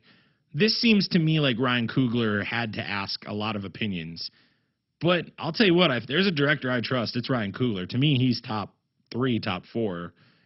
This seems to me like Ryan Coogler had to ask a lot of opinions, but I'll tell you what: if there's a director I trust, it's Ryan Coogler. To me, he's top three, top four